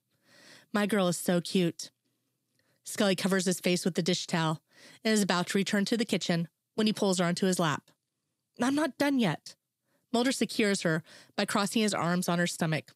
My girl is so cute. Scully covers his face with the dish towel and is about to return to the kitchen when he pulls her onto his lap. I'm not done yet. Mulder secures her by crossing his arms on her stomach.